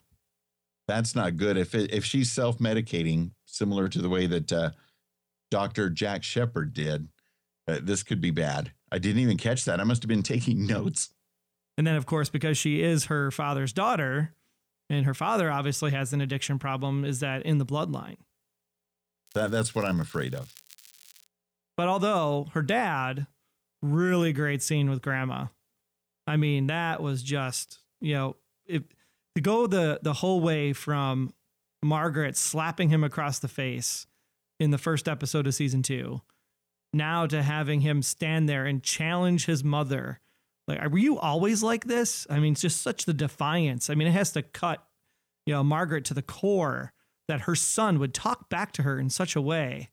That's not good. If it, if she's self medicating, similar to the way that uh, Doctor Jack Shepard did, uh, this could be bad. I didn't even catch that. I must have been taking notes. And then, of course, because she is her father's daughter, and her father obviously has an addiction problem, is that in the bloodline? That that's what I'm afraid of. But although her dad, really great scene with Grandma. I mean, that was just you know if. To Go the, the whole way from Margaret slapping him across the face in the first episode of season two, now to having him stand there and challenge his mother. Like, were you always like this? I mean, it's just such the defiance. I mean, it has to cut, you know, Margaret to the core that her son would talk back to her in such a way,